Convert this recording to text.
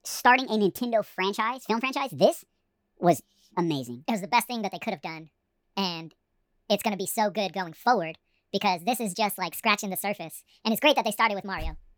starting a Nintendo franchise, film franchise, this was amazing. It was the best thing that they could have done. And it's gonna be so good going forward because this is just like scratching the surface. And it's great that they started with Mario